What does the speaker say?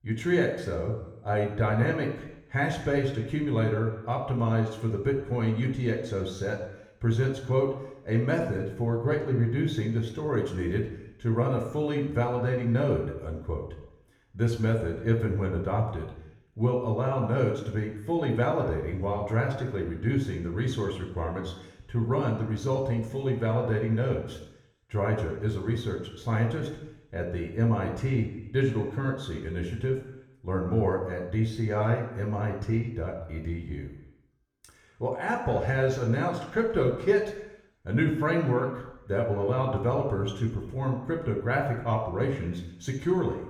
Utrexo, a dynamic hash based accumulator optimized for the Bitcoin UTXO set. Presents, quote, a method for greatly reducing the storage needed to run a fully validating node, unquote. This method, if and when adopted, will allow nodes to be fully validating while drastically reducing the resource requirements to run the resulting fully validating nodes. Dryja is a research scientist at the MIT Digital Currency Initiative. Learn more at dcimit.edu. Well, Apple has announced CryptoKit, a new framework that will allow developers to perform cryptographic operations securely